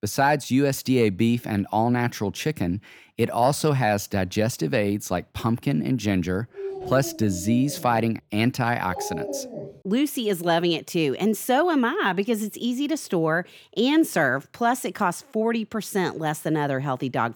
Besides USDA beef and all natural chicken, it also has digestive aids like pumpkin and ginger. Plus, disease fighting antioxidants. Lucy is loving it too. And so am I because it's easy to store and serve. Plus, it costs 40% less than other healthy dog